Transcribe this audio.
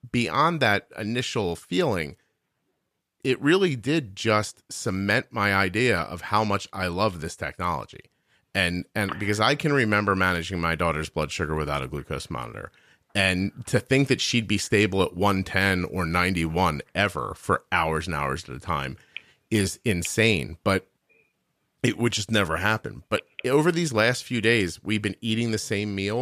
beyond that initial feeling, it really did just cement my idea of how much I love this technology. And, and because I can remember managing my daughter's blood sugar without a glucose monitor and to think that she'd be stable at 110 or 91 ever for hours and hours at a time is insane but it would just never happen but over these last few days we've been eating the same